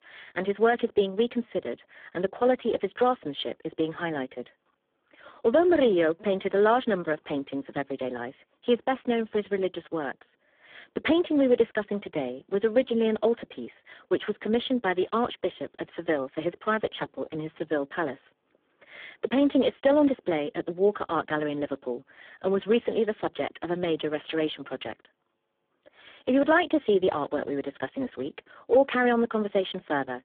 and his work is being reconsidered, and the quality of his draftsmanship is being highlighted. Although Murillo painted a large number of paintings of everyday life, he is best known for his religious works. The painting we were discussing today was originally an altarpiece, which was commissioned by the Archbishop of Seville for his private chapel in his Seville Palace. The painting is still on display at the Walker Art Gallery in Liverpool, and was recently the subject of a major restoration project if you would like to see the artwork we were discussing this week or carry on the conversation further